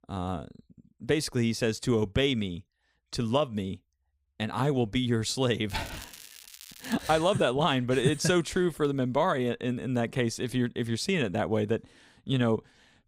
uh basically he says to obey me to love me and i will be your slave. I love that line, but it's so true for the Membari. In in that case, if you're if you're seeing it that way, that you know,